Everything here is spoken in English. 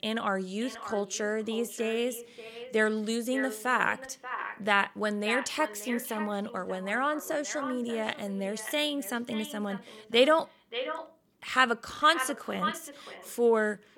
in our youth culture these days, they're losing the fact. That when they're texting someone or when they're on social media and they're saying something to someone, they don't have a consequence for